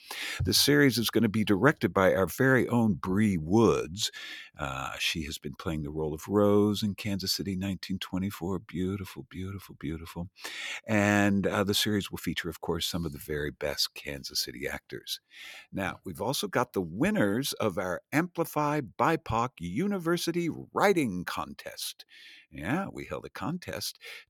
The series is going to be directed by our very own Bree Woods. Uh, she has been playing the role of Rose in Kansas City 1924. Beautiful, beautiful, beautiful. And uh, the series will feature, of course, some of the very best Kansas City actors. Now, we've also got the winners of our Amplify BIPOC University Writing Contest. Yeah, we held a contest